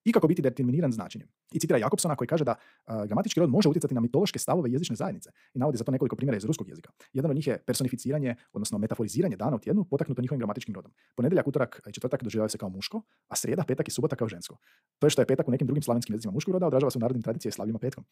ikako biti determiniran značenjem? I citira Jakobsona koji kaže da a, gramatički rod može utjecati na mitološke stavove i jezične zajednice. I navodi za to nekoliko primjera iz ruskog jezika. Jedan od njih je personificiranje, odnosno metaforiziranje dana u tjednu potaknuto njihovim gramatičkim rodom. Ponedeljak, utorak a i četvrtak doživljavaju se kao muško, a srijeda, petak i subota kao žensko. To je što je petak u nekim drugim slavenskim jezicima muškog roda odražava se u narodnim tradicijama i slavljima petkom.